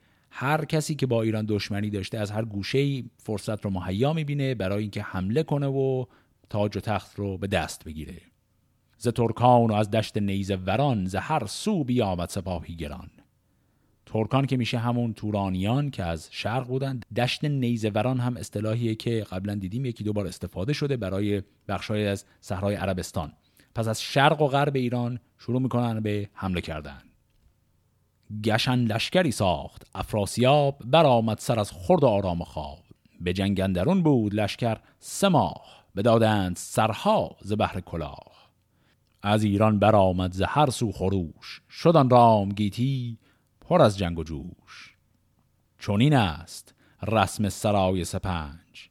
هر کسی که با ایران دشمنی داشته از هر گوشه فرصت رو مهیا میبینه برای اینکه حمله کنه و تاج و تخت رو به دست بگیره ز ترکان و از دشت نیزه وران ز هر سو بیامد سپاهی گران ترکان که میشه همون تورانیان که از شرق بودند دشت نیزه وران هم اصطلاحیه که قبلا دیدیم یکی دوبار استفاده شده برای بخشای از صحرای عربستان پس از شرق و غرب ایران شروع میکنن به حمله کردن گشن لشکری ساخت افراسیاب برآمد سر از خرد و آرام خواهد. به درون بود لشکر سماخ به دادند سرها ز بحر کلا. از ایران برآمد هر سو خروش شدن رام گیتی پر از جنگ و جوش چون این است رسم سرای سپنج